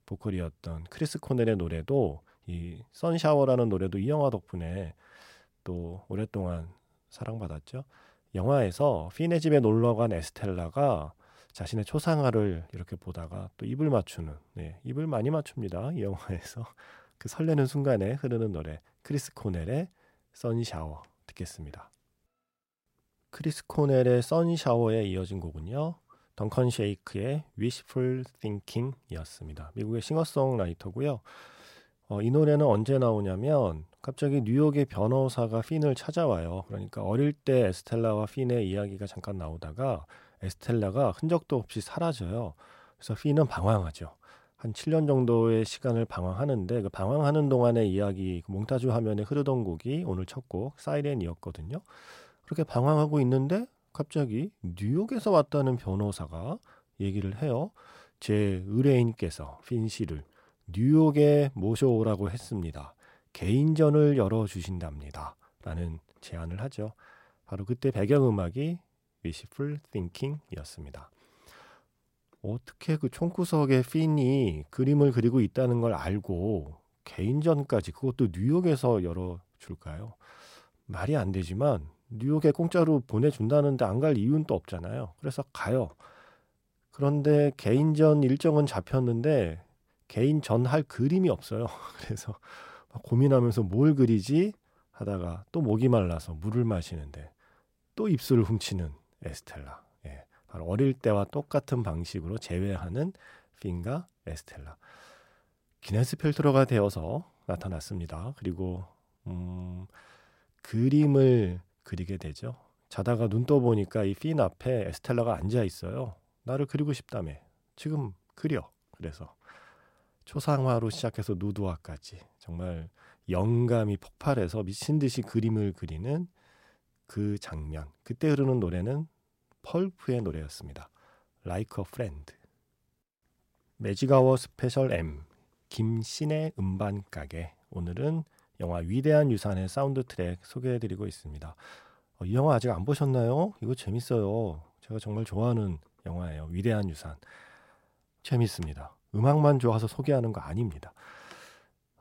보컬이었던 크리스 코넬의 노래도 이 선샤워라는 노래도 이 영화 덕분에 또 오랫동안 사랑받았죠. 영화에서 피네 집에 놀러 간 에스텔라가 자신의 초상화를 이렇게 보다가 또 입을 맞추는, 네, 입을 많이 맞춥니다. 이 영화에서 그 설레는 순간에 흐르는 노래 크리스 코넬의 s u n s h e 듣겠습니다. 크리스 코넬의 s u n s h e 에 이어진 곡은요 덩컨 쉐이크의 'Wishful Thinking'이었습니다. 미국의 싱어송라이터고요. 어, 이 노래는 언제 나오냐면, 갑자기 뉴욕의 변호사가 핀을 찾아와요. 그러니까 어릴 때 에스텔라와 핀의 이야기가 잠깐 나오다가, 에스텔라가 흔적도 없이 사라져요. 그래서 핀은 방황하죠. 한 7년 정도의 시간을 방황하는데, 그 방황하는 동안의 이야기, 그 몽타주 화면에 흐르던 곡이 오늘 첫 곡, 사이렌이었거든요. 그렇게 방황하고 있는데, 갑자기 뉴욕에서 왔다는 변호사가 얘기를 해요. 제 의뢰인께서, 핀 씨를. 뉴욕에 모셔오라고 했습니다. 개인전을 열어주신답니다.라는 제안을 하죠. 바로 그때 배경음악이 'wishful thinking'이었습니다. 어떻게 그 총구석에 피니 그림을 그리고 있다는 걸 알고 개인전까지 그것도 뉴욕에서 열어줄까요? 말이 안 되지만 뉴욕에 공짜로 보내준다는데 안갈 이유는 또 없잖아요. 그래서 가요. 그런데 개인전 일정은 잡혔는데. 개인 전할 그림이 없어요. 그래서 막 고민하면서 뭘 그리지? 하다가 또 목이 말라서 물을 마시는데 또 입술을 훔치는 에스텔라. 예, 바로 어릴 때와 똑같은 방식으로 제외하는 핀과 에스텔라. 기네스 펠트로가 되어서 나타났습니다. 그리고 음, 그림을 그리게 되죠. 자다가 눈 떠보니까 이핀 앞에 에스텔라가 앉아 있어요. 나를 그리고 싶다며 지금 그려. 그래서. 초상화로 시작해서 누드화까지 정말 영감이 폭발해서 미친듯이 그림을 그리는 그 장면 그때 흐르는 노래는 펄프의 노래였습니다. Like a Friend 매직아워 스페셜 M 김신의 음반가게 오늘은 영화 위대한 유산의 사운드트랙 소개해드리고 있습니다. 이 영화 아직 안 보셨나요? 이거 재밌어요. 제가 정말 좋아하는 영화예요. 위대한 유산 재밌습니다. 음악만 좋아서 소개하는 거 아닙니다.